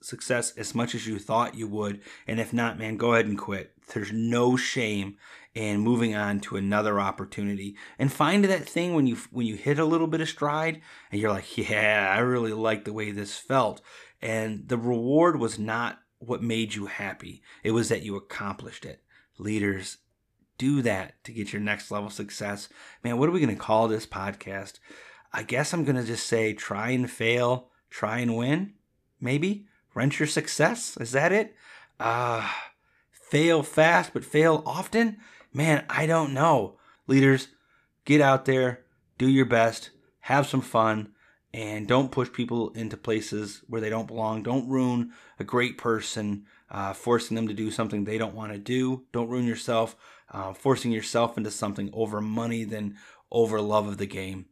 success as much as you thought you would and if not man go ahead and quit there's no shame in moving on to another opportunity and find that thing when you when you hit a little bit of stride and you're like yeah I really like the way this felt and the reward was not what made you happy it was that you accomplished it leaders do that to get your next level of success man what are we going to call this podcast I guess I'm gonna just say try and fail, try and win, maybe rent your success. Is that it? Uh, fail fast, but fail often. Man, I don't know. Leaders, get out there, do your best, have some fun, and don't push people into places where they don't belong. Don't ruin a great person, uh, forcing them to do something they don't want to do. Don't ruin yourself, uh, forcing yourself into something over money than over love of the game.